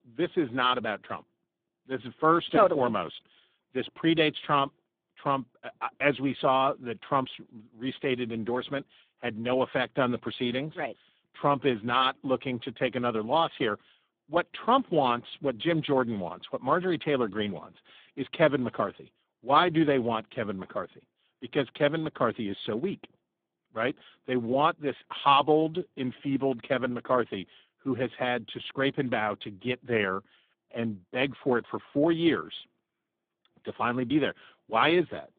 this is not about trump this is first totally. and foremost this predates trump trump uh, as we saw that trump's restated endorsement had no effect on the proceedings right trump is not looking to take another loss here what trump wants, what jim jordan wants, what marjorie taylor green wants, is kevin mccarthy. why do they want kevin mccarthy? because kevin mccarthy is so weak. right? they want this hobbled, enfeebled kevin mccarthy, who has had to scrape and bow to get there and beg for it for four years to finally be there. why is that?